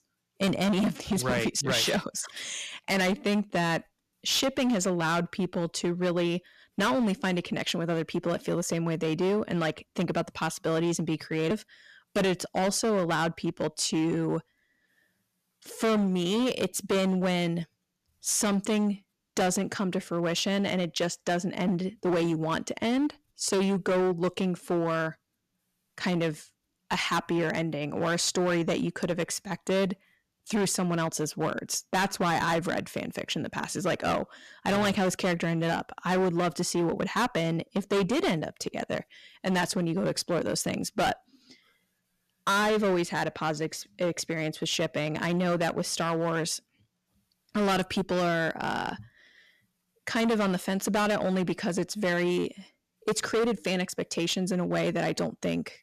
in any of these right, movies and right. shows and i think that shipping has allowed people to really not only find a connection with other people that feel the same way they do and like think about the possibilities and be creative but it's also allowed people to for me it's been when something doesn't come to fruition and it just doesn't end the way you want to end so you go looking for kind of a happier ending or a story that you could have expected through someone else's words that's why i've read fan fiction in the past is like oh i don't like how this character ended up i would love to see what would happen if they did end up together and that's when you go to explore those things but i've always had a positive ex- experience with shipping i know that with star wars a lot of people are uh, kind of on the fence about it only because it's very it's created fan expectations in a way that i don't think